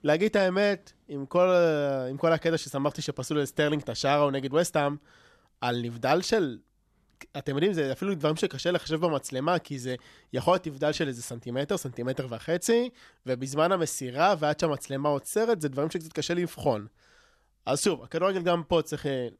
להגיד את האמת, עם כל, עם כל הקטע שסמכתי שפסלו לסטרלינג את השער ההוא נגד וסטאם, על נבדל של... אתם יודעים, זה אפילו דברים שקשה לחשב במצלמה, כי זה יכול להיות נבדל של איזה סנטימטר, סנטימטר וחצי, ובזמן המסירה ועד שהמצלמה עוצרת, זה דברים שקצת קשה לבחון. אז שוב, הכדורגל גם פה צריך,